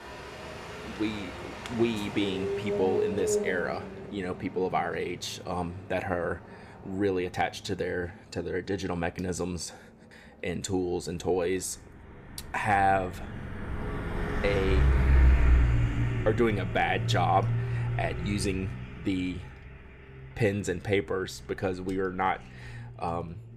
we, we being people in this era, you know, people of our age um, that are really attached to their to their digital mechanisms and tools and toys? have a are doing a bad job at using the pens and papers because we are not um